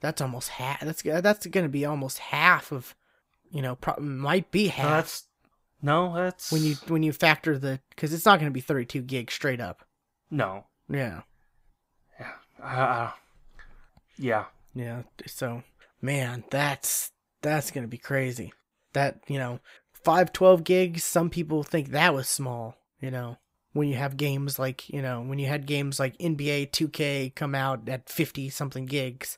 That's almost half, that's, that's gonna be almost half of, you know, pro- might be half. Uh, that's, no, that's. When you, when you factor the, cause it's not gonna be 32 gigs straight up. No. Yeah. Yeah. I uh, don't yeah, yeah. So, man, that's that's gonna be crazy. That you know, five twelve gigs. Some people think that was small. You know, when you have games like you know, when you had games like NBA Two K come out at fifty something gigs.